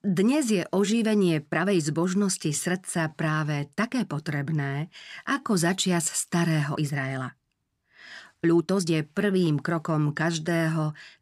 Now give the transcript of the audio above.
Dnes je oživenie pravej zbožnosti srdca práve také potrebné ako z starého Izraela. Lútož je prvým krokom každého,